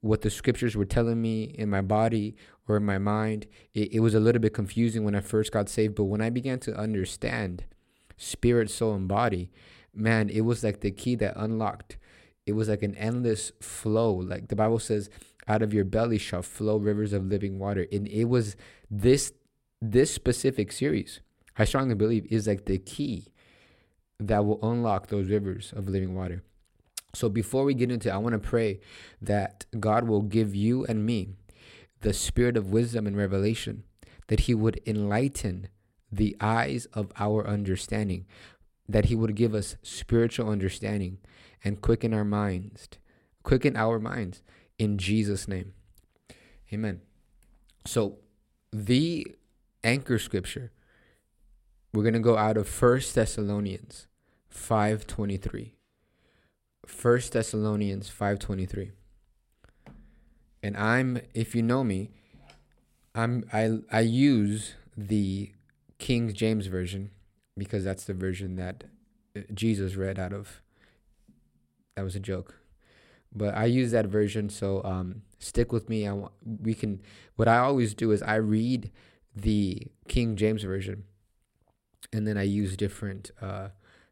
what the scriptures were telling me in my body or in my mind it, it was a little bit confusing when i first got saved but when i began to understand spirit soul and body man it was like the key that unlocked it was like an endless flow like the bible says out of your belly shall flow rivers of living water and it was this this specific series i strongly believe is like the key that will unlock those rivers of living water. So before we get into it, I want to pray that God will give you and me the spirit of wisdom and revelation that he would enlighten the eyes of our understanding, that he would give us spiritual understanding and quicken our minds, quicken our minds in Jesus name. Amen. So the anchor scripture we're going to go out of 1 thessalonians 5.23 1 thessalonians 5.23 and i'm if you know me i'm I, I use the king james version because that's the version that jesus read out of that was a joke but i use that version so um, stick with me and we can what i always do is i read the king james version and then i use different uh,